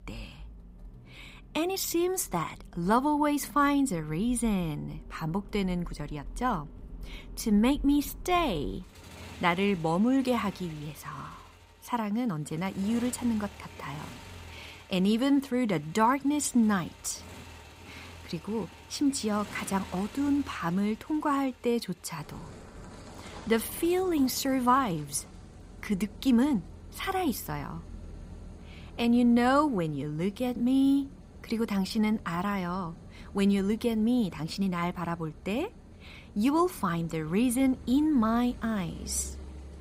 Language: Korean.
And it seems that love always finds a reason. 반복되는 구절이었죠? To make me stay. 나를 머물게 하기 위해서. 사랑은 언제나 이유를 찾는 것 같아요. And even through the darkness night. 그리고 심지어 가장 어두운 밤을 통과할 때조차도. The feeling survives. 그 느낌은 살아있어요. And you know when you look at me. 그리고 당신은 알아요. When you look at me. 당신이 날 바라볼 때. You will find the reason in my eyes.